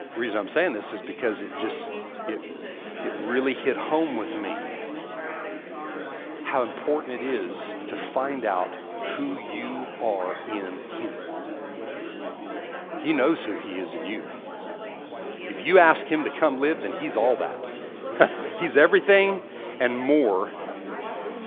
reason i'm saying this is because it just it, it really hit home with me how important it is to find out who you are in him he knows who he is in you if you ask him to come live, then he's all that. he's everything and more.